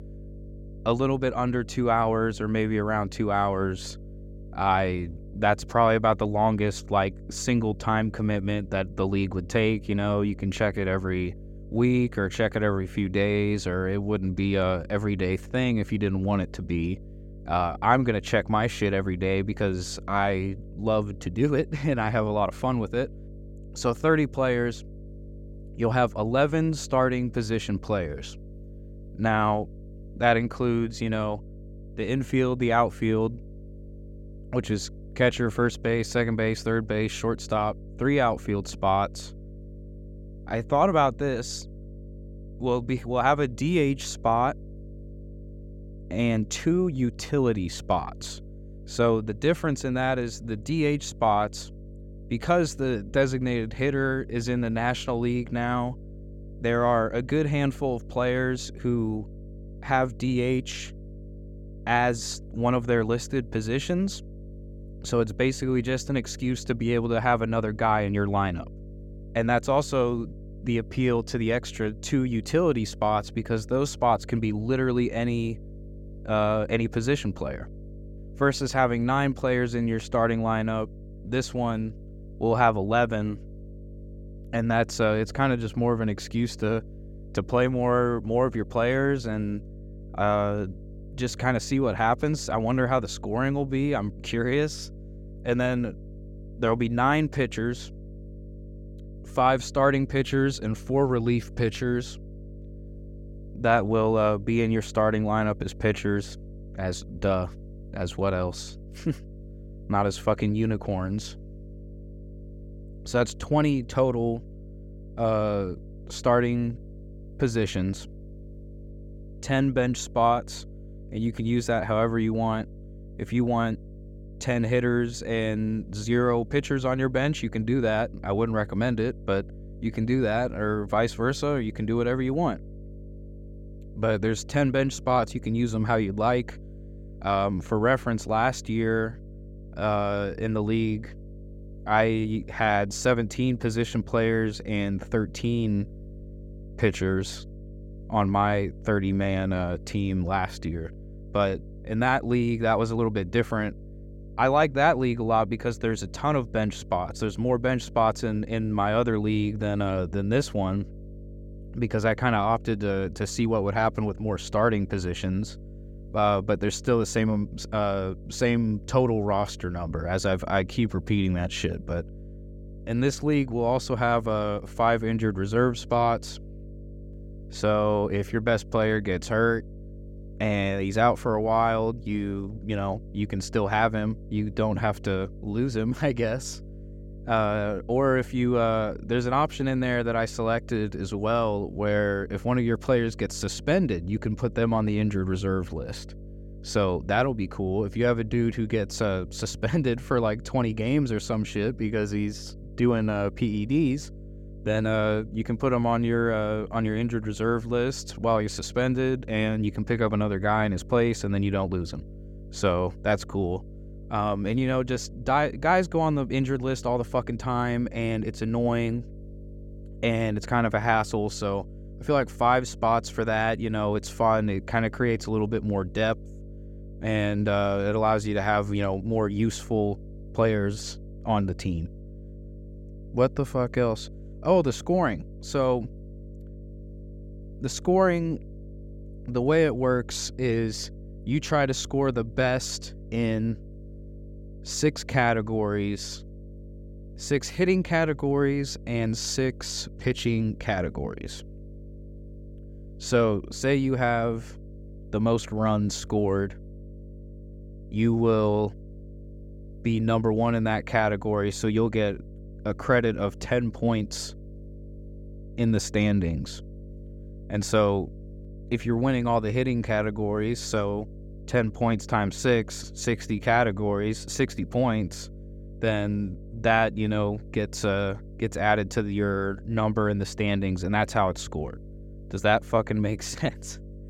a little bit under two hours, or maybe around two hours. I that's probably about the longest like single time commitment that the league would take. You know, you can check it every week or check it every few days, or it wouldn't be a everyday thing if you didn't want it to be. Uh, I'm gonna check my shit every day because I love to do it and I have a lot of fun with it. So, 30 players, you'll have 11 starting position players. Now that includes, you know, the infield, the outfield, which is catcher, first base, second base, third base, shortstop, three outfield spots. i thought about this. We'll, be, we'll have a dh spot and two utility spots. so the difference in that is the dh spots. because the designated hitter is in the national league now, there are a good handful of players who have dh as one of their listed positions so it's basically just an excuse to be able to have another guy in your lineup and that's also the appeal to the extra two utility spots because those spots can be literally any uh any position player versus having nine players in your starting lineup this one will have 11 and that's uh it's kind of just more of an excuse to to play more, more of your players, and uh, just kind of see what happens. I wonder how the scoring will be. I'm curious, and then there will be nine pitchers, five starting pitchers, and four relief pitchers that will uh, be in your starting lineup as pitchers. As duh, as what else? Not as fucking unicorns. So that's twenty total uh, starting. Positions, 10 bench spots, and you can use that however you want. If you want 10 hitters and zero pitchers on your bench, you can do that. I wouldn't recommend it, but you can do that, or vice versa, or you can do whatever you want. But there's 10 bench spots, you can use them how you'd like. Um, for reference, last year uh, in the league, I had 17 position players and 13. Pitchers on my thirty-man uh, team last year, but in that league that was a little bit different. I like that league a lot because there's a ton of bench spots. There's more bench spots in, in my other league than uh, than this one because I kind of opted to, to see what would happen with more starting positions. Uh, but there's still the same uh, same total roster number as I've, I keep repeating that shit. But in this league, we'll also have uh, five injured reserve spots so if your best player gets hurt and he's out for a while you you know you can still have him you don't have to lose him i guess uh, or if you uh, there's an option in there that i selected as well where if one of your players gets suspended you can put them on the injured reserve list so that'll be cool if you have a dude who gets uh, suspended for like 20 games or some shit because he's doing uh, ped's then uh, you can put them on, uh, on your injured reserve list while you're suspended, and you can pick up another guy in his place, and then you don't lose him. So that's cool. Um, and, you know, just die- guys go on the injured list all the fucking time, and it's annoying, and it's kind of a hassle. So I feel like five spots for that, you know, it's fun. It kind of creates a little bit more depth, and uh, it allows you to have, you know, more useful players on the team. What the fuck else? Oh, the scoring. So, the scoring, the way it works is you try to score the best in six categories six hitting categories and six pitching categories. So, say you have the most runs scored, you will be number one in that category. So, you'll get a credit of 10 points in the standings. And so if you're winning all the hitting categories, so 10 points times 6, 60 categories, 60 points, then that, you know, gets uh gets added to the, your number in the standings and that's how it's scored. Does that fucking make sense?